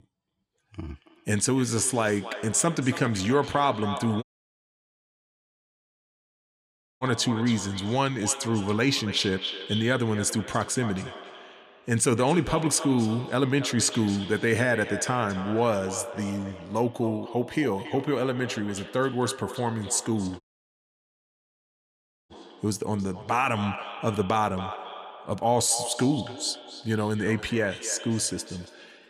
Mm-hmm. And so it was just like and something becomes your problem through one or two reasons. One is through relationship and the other one is through proximity. And so the only public school, elementary school that they had at the time was the local Hope Hill. Hope Hill Elementary was the third worst performing school. It was on the bottom of the bottom of all schools, you know, in the APS school system.